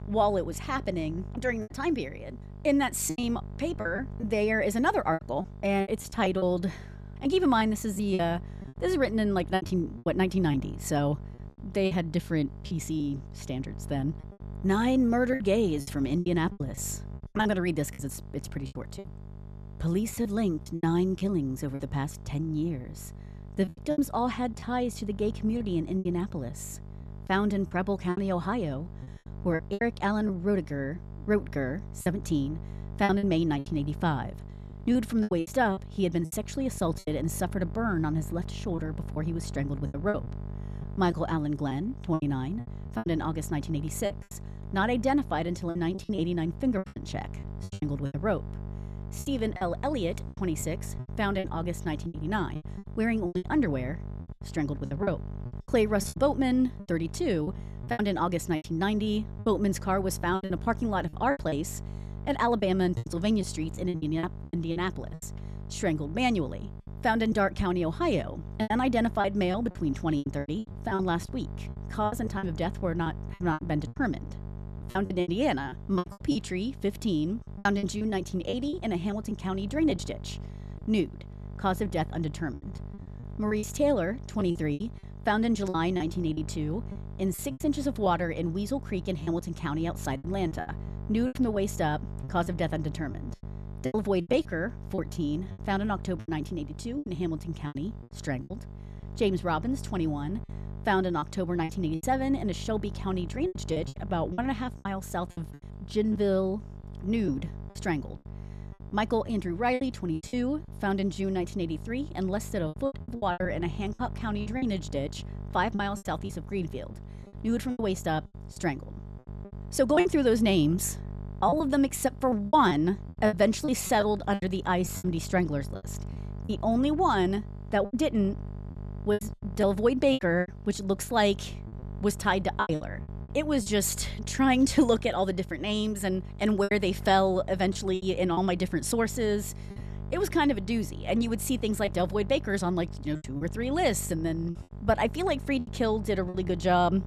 while it was happening during that time period in that same paper there is another article and it's titled and keep in mind this is the uh, this is written in like 19 what 1990 so they had different pc standards then Nine murdered gays from Indianapolis. And I'm gonna read this because it's it's pretty short too. Police have linked nine killings over the past ten years. The victims all had ties to the gay community in Indianapolis. Found in Preble County, Ohio, were Eric Allen Rodiger Rotger, seventeen, found in May nineteen eighty five. Nude from the waist up, he had been sexually assaulted and suffered a burn on his left shoulder before he was strangled with a rope. Michael Allen Glenn, twenty nine, Found in August 1986, not identified until a 1989 fingerprint check, strangled with a rope. Stephen L. Elliott, 26, found in August 1989, wearing only underwear, strangled with a rope. Clay Russell Boatman, 32, found in August 1990. Boatman's car was found in a parking lot of our place at Alabama and Pennsylvania streets in Indiana- Indianapolis, strangled manually. Found in Dart County, Ohio, an unidentified male between 20 and 30, found last week. Cause and time of death were not have not been determined. Found in Indiana, Michael Petrie, fifteen, found in June 1980 in a Hamilton County drainage ditch, nude, cause of death undetermined. Maurice Taylor, twenty-three, found in July 1982 in six inches of water in Weasel Creek in Hamilton County outside Atlanta, nude from the waist up, cause of death undetermined. Delavoyd Baker, fourteen, found in October 1982 in Hamilton County, strangled. James Robbins, twenty-one. Found in October 1987 in a Shelby County drainage ditch about one and a half miles south of Ginville, nude, strangled. Michael Andrew Riley, 22, found in June 1983, and less than a foot of water in a Hancock County drainage ditch five miles southeast of Greenfield, nude from the waist up, strangled. So going through those names, all of them except for one eventually settled under the I 70 stranglers list. The only one that didn't was Delvoid Baker which looks like was tied to Eiler. It was just trying to look at all the different names and and where they fell eventually in all my different sources. It was kind of a doozy and you would see things like Delvoid Baker's on like you know two or three lists and then but I feel like Free to Kill did a really good job